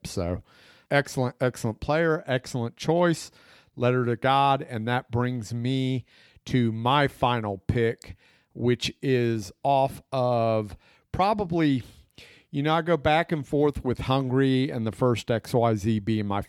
So, excellent, excellent player, excellent choice. Letter to God. And that brings me to my final pick. Which is off of probably, you know, I go back and forth with Hungry and the first XYZ being my